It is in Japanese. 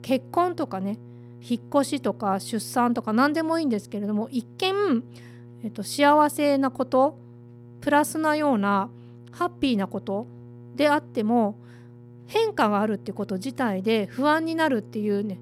結婚とかね引っ越しとか出産とか何でもいいんですけれども一見、えっと、幸せなことプラスなようなハッピーなことであっても変化があるってこと自体で不安になるっていうね